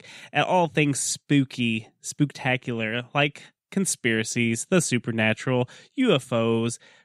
at all things spooky, spooktacular, like conspiracies, the supernatural, UFOs,